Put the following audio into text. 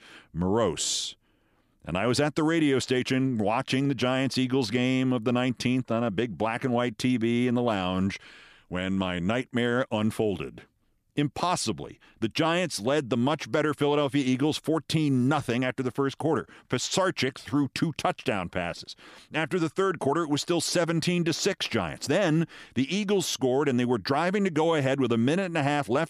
morose. And I was at the radio station watching the Giants Eagles game of the 19th on a big black and white TV in the lounge when my nightmare unfolded. Impossibly. The Giants led the much better Philadelphia Eagles 14 0 after the first quarter. Pisarchik threw two touchdown passes. After the third quarter, it was still 17 6, Giants. Then the Eagles scored and they were driving to go ahead with a minute and a half